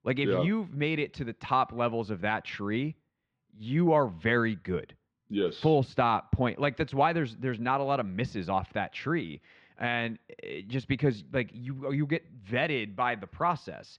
like if yeah. you've made it to the top levels of that tree you are very good yes full stop point like that's why there's there's not a lot of misses off that tree and just because like you you get vetted by the process